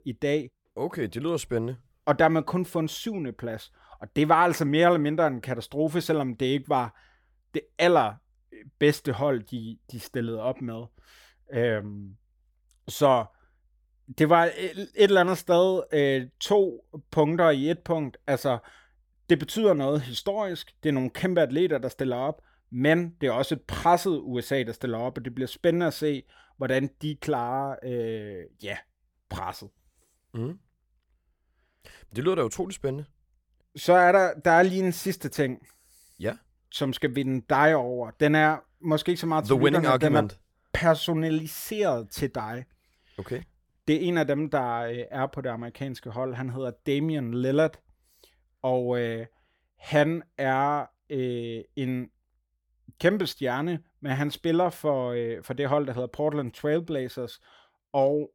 i dag. Okay, det lyder spændende. Og man kun få en syvende plads. Og det var altså mere eller mindre en katastrofe, selvom det ikke var det allerbedste hold, de, de stillede op med. Øhm, så det var et, et eller andet sted øh, to punkter i et punkt, altså... Det betyder noget historisk, det er nogle kæmpe atleter, der stiller op, men det er også et presset USA, der stiller op, og det bliver spændende at se, hvordan de klarer, øh, ja, presset. Mm. Det lyder da utrolig spændende. Så er der der er lige en sidste ting, yeah. som skal vinde dig over. Den er måske ikke så meget... Til The lukerne, at den er personaliseret til dig. Okay. Det er en af dem, der er på det amerikanske hold, han hedder Damien Lillard, og øh, han er øh, en kæmpe stjerne, men han spiller for, øh, for det hold, der hedder Portland Trailblazers. Og